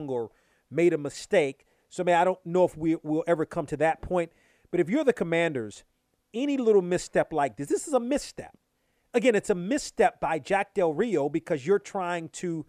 or made a mistake so I mean I don't know if we will ever come to that point but if you're the commanders, any little misstep like this this is a misstep Again, it's a misstep by Jack del Rio because you're trying to